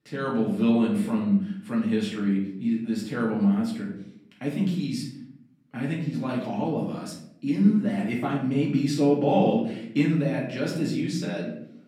terrible villain from from history, he, this terrible monster. I think he's, I think he's like all of us in that. If I may be so bold, in that, just as you said,